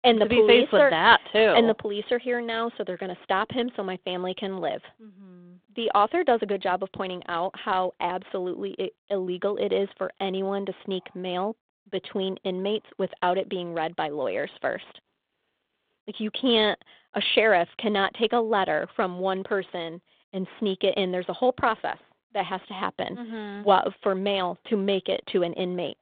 and to the be police faced are, with that too. And the police are here now, so they're going to stop him. So my family can live. Mm-hmm. The author does a good job of pointing out how absolutely illegal it is for anyone to sneak mail between inmates without it being read by lawyers first. Like you can't, a sheriff cannot take a letter from one person and sneak it in. There's a whole process that has to happen mm-hmm. for mail to make it to an inmate.